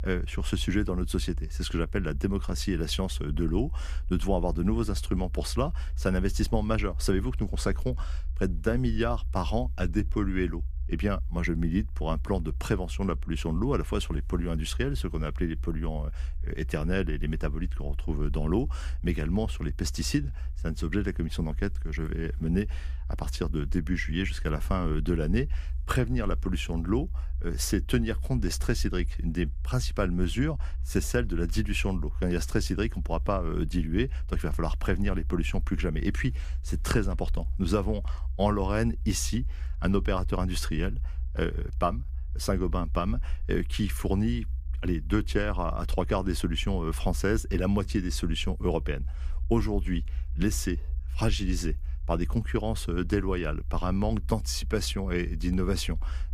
euh, sur ce sujet dans notre société. C'est ce que j'appelle la démocratie et la science de l'eau. Nous devons avoir de nouveaux instruments pour cela. C'est un investissement majeur. Savez-vous que nous consacrons près d'un milliard par an à dépolluer l'eau eh bien, moi, je milite pour un plan de prévention de la pollution de l'eau, à la fois sur les polluants industriels, ce qu'on a appelé les polluants éternels et les métabolites qu'on retrouve dans l'eau, mais également sur les pesticides. C'est un des objets de la commission d'enquête que je vais mener. À partir de début juillet jusqu'à la fin de l'année, prévenir la pollution de l'eau, c'est tenir compte des stress hydriques. Une des principales mesures, c'est celle de la dilution de l'eau. Quand il y a stress hydrique, on ne pourra pas diluer, donc il va falloir prévenir les pollutions plus que jamais. Et puis, c'est très important. Nous avons en Lorraine ici un opérateur industriel, Pam, Saint-Gobain Pam, qui fournit les deux tiers à trois quarts des solutions françaises et la moitié des solutions européennes. Aujourd'hui, laisser fragilisé par des concurrences déloyales, par un manque d'anticipation et d'innovation,